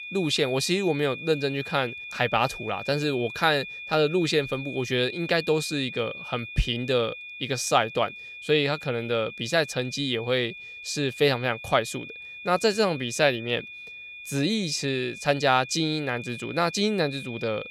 路线，我其实我没有认真去看海拔图啦，但是我看它的路线分布，我觉得应该都是一个很平的。一个赛段，所以他可能的比赛成绩也会是非常非常快速的。那在这场比赛里面，子毅是参加精英男子组，那精英男子组的